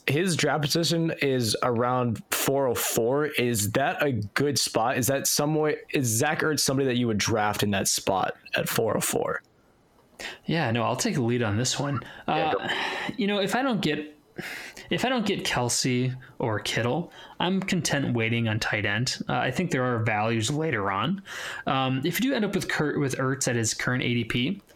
his draft position is around four hundred four. Is that a good spot? Is that some way is Zach Ertz somebody that you would draft in that spot at four hundred four? Yeah, no, I'll take the lead on this one. Uh, yeah, you know, if I don't get if I don't get Kelsey or Kittle, I'm content waiting on tight end. Uh, I think there are values later on. Um, if you do end up with Kurt with Ertz at his current ADP.